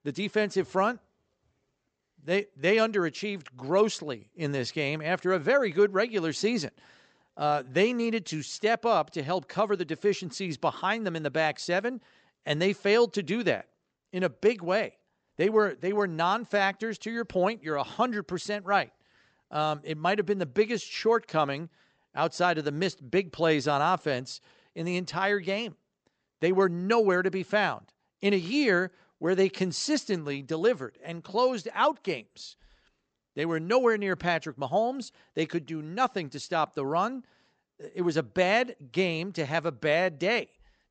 the defensive front, they, they underachieved grossly in this game after a very good regular season. Uh, they needed to step up to help cover the deficiencies behind them in the back seven, and they failed to do that in a big way. They were they were non-factors to your point, you're hundred percent right. Um, it might have been the biggest shortcoming outside of the missed big plays on offense in the entire game. They were nowhere to be found in a year where they consistently delivered and closed out games. They were nowhere near Patrick Mahomes. They could do nothing to stop the run. It was a bad game to have a bad day.